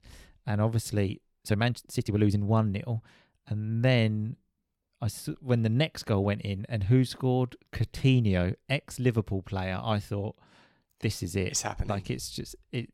and obviously, so Man City were losing one nil, and then I when the next goal went in, and who scored? Coutinho, ex Liverpool player. I thought, "This is it. It's happening. Like it's just it,